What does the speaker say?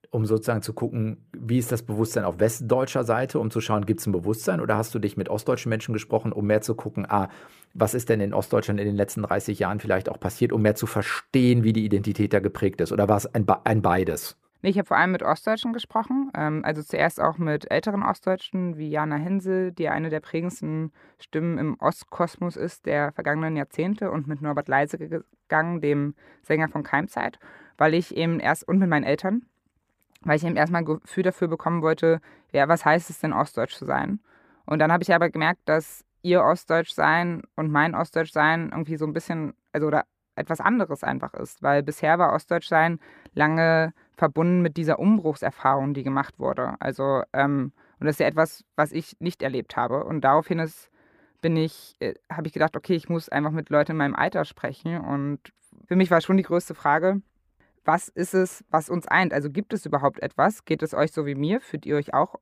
Um sozusagen zu gucken, wie ist das Bewusstsein auf westdeutscher Seite, um zu schauen, gibt es ein Bewusstsein oder hast du dich mit ostdeutschen Menschen gesprochen, um mehr zu gucken, ah, was ist denn in Ostdeutschland in den letzten 30 Jahren vielleicht auch passiert, um mehr zu verstehen, wie die Identität da geprägt ist oder war es ein, ein beides? Ich habe vor allem mit Ostdeutschen gesprochen, also zuerst auch mit älteren Ostdeutschen wie Jana Hensel, die eine der prägendsten Stimmen im Ostkosmos ist der vergangenen Jahrzehnte und mit Norbert Leise gegangen, dem Sänger von Keimzeit, weil ich eben erst und mit meinen Eltern weil ich eben erstmal ein Gefühl dafür bekommen wollte, ja was heißt es denn Ostdeutsch zu sein? Und dann habe ich aber gemerkt, dass ihr Ostdeutsch sein und mein Ostdeutsch sein irgendwie so ein bisschen, also oder etwas anderes einfach ist, weil bisher war Ostdeutsch sein lange verbunden mit dieser Umbruchserfahrung, die gemacht wurde. Also ähm, und das ist ja etwas, was ich nicht erlebt habe. Und daraufhin ist, bin ich, habe ich gedacht, okay, ich muss einfach mit Leuten in meinem Alter sprechen. Und für mich war schon die größte Frage was ist es, was uns eint? Also gibt es überhaupt etwas? Geht es euch so wie mir? Fühlt ihr euch auch